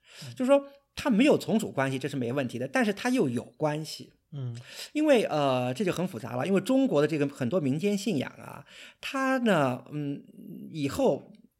就是说。它没有从属关系，这是没问题的，但是它又有关系，嗯，因为呃这就很复杂了，因为中国的这个很多民间信仰啊，它呢，嗯，以后